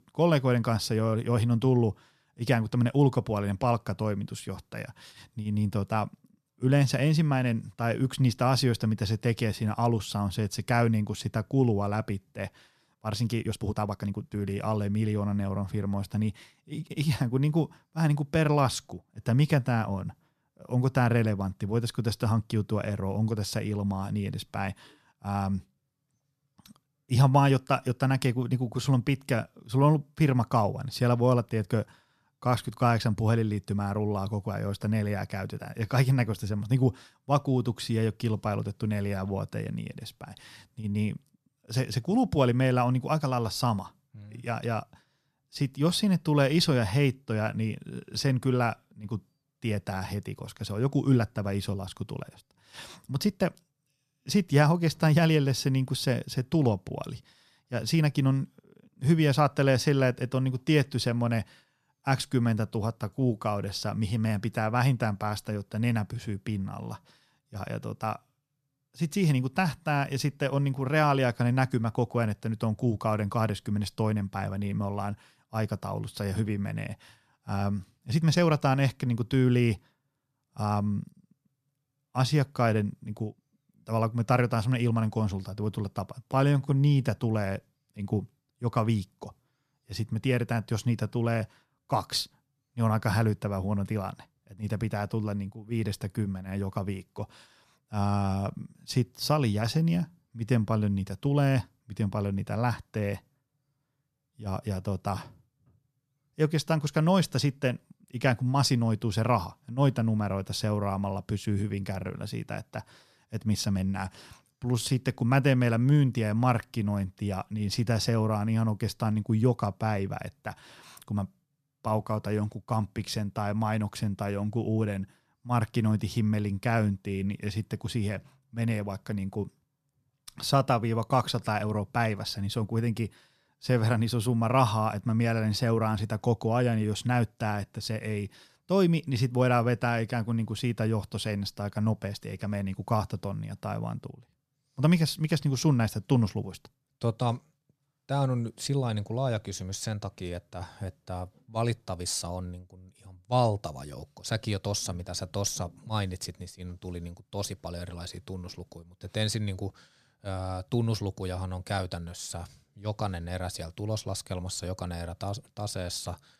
kollegoiden kanssa, joihin on tullut ikään kuin ulkopuolinen palkkatoimitusjohtaja, niin, niin tota, yleensä ensimmäinen tai yksi niistä asioista, mitä se tekee siinä alussa, on se, että se käy niin kuin sitä kulua läpi, varsinkin jos puhutaan vaikka tyyliin tyyli alle miljoonan euron firmoista, niin ikään kuin, niin kuin vähän niin kuin per lasku, että mikä tämä on, onko tämä relevantti, voitaisiinko tästä hankkiutua eroon, onko tässä ilmaa, niin edespäin. Um, Ihan vaan, jotta, jotta näkee, kun, niin kun sulla on pitkä, sulla on ollut firma kauan, niin siellä voi olla, että 28 puhelinliittymää rullaa koko ajan, joista neljää käytetään ja kaikennäköistä kuin niin vakuutuksia ei ole kilpailutettu neljään vuoteen ja niin edespäin. Niin, niin, se, se kulupuoli meillä on niin aika lailla sama. Mm. Ja, ja sit, jos sinne tulee isoja heittoja, niin sen kyllä niin tietää heti, koska se on joku yllättävä iso lasku tulee. Sitten jää oikeastaan jäljelle se, niin se, se tulopuoli. ja Siinäkin on hyviä saatteleja sillä, että, että on niin tietty semmoinen X-10 000 kuukaudessa, mihin meidän pitää vähintään päästä, jotta nenä pysyy pinnalla. Ja, ja tota, sitten siihen niin tähtää ja sitten on niin reaaliaikainen näkymä koko ajan, että nyt on kuukauden 22. päivä, niin me ollaan aikataulussa ja hyvin menee. Ähm, sitten me seurataan ehkä niin tyyliin ähm, asiakkaiden. Niin kuin, Tavallaan kun me tarjotaan semmoinen ilmainen konsultaatio, voi tulla tapa. Paljonko niitä tulee niin kuin, joka viikko? Ja sitten me tiedetään, että jos niitä tulee kaksi, niin on aika hälyttävä huono tilanne. Et niitä pitää tulla niin kuin, viidestä kymmeneen joka viikko. Sitten salijäseniä, miten paljon niitä tulee, miten paljon niitä lähtee. Ja, ja tota, ei oikeastaan, koska noista sitten ikään kuin masinoituu se raha. Ja noita numeroita seuraamalla pysyy hyvin kärryillä siitä, että että missä mennään. Plus sitten kun mä teen meillä myyntiä ja markkinointia, niin sitä seuraan ihan oikeastaan niin kuin joka päivä, että kun mä paukautan jonkun kampiksen tai mainoksen tai jonkun uuden markkinointihimmelin käyntiin, niin, ja sitten kun siihen menee vaikka niin kuin 100-200 euroa päivässä, niin se on kuitenkin sen verran iso summa rahaa, että mä mielelläni seuraan sitä koko ajan, ja jos näyttää, että se ei, toimi, niin sitten voidaan vetää ikään kuin, siitä johtoseinästä aika nopeasti, eikä mene niin kahta tonnia taivaan tuuli. Mutta mikäs, mikäs sun näistä tunnusluvuista? Tota, Tämä on nyt niin kuin laaja kysymys sen takia, että, että valittavissa on niin kuin ihan valtava joukko. Säkin jo tuossa, mitä sä tossa mainitsit, niin siinä tuli niin kuin tosi paljon erilaisia tunnuslukuja, mutta ensin tunnuslukuja niin tunnuslukujahan on käytännössä jokainen erä siellä tuloslaskelmassa, jokainen erä taseessa,